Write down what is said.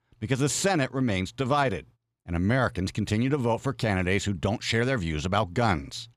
Because the Senate remains divided, and Americans continue to vote for candidates who don't share their views about guns.